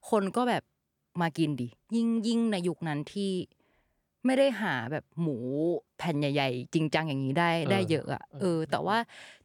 คนก็แบบมากินดียิ่งๆในยุคนั้นที่ไม่ได้หาแบบหมูแผ่นใหญ่ๆจริงจังอย่างนี้ได้ได้เยอะอ่ะเออแต่ว่า